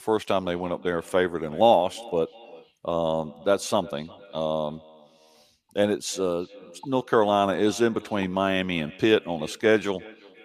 first time they went up there favored and lost, but. Um, that's something, um, and it's uh, North Carolina is in between Miami and Pitt on the schedule,